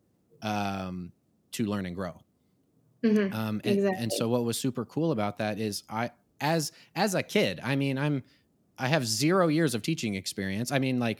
um, to learn and grow Mm-hmm. Um, and, exactly. and so, what was super cool about that is, I as as a kid, I mean, I'm I have zero years of teaching experience. I mean,